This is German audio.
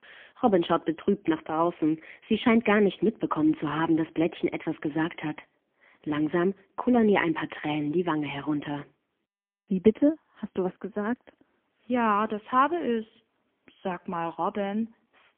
Robin schaut betrübt nach draußen. Sie scheint gar nicht mitbekommen zu haben, dass Blättchen etwas gesagt hat. Langsam kullern ihr ein paar Tränen die Wange herunter. Wie bitte? Hast du was gesagt? Ja, das habe ich. Sag mal, Robin,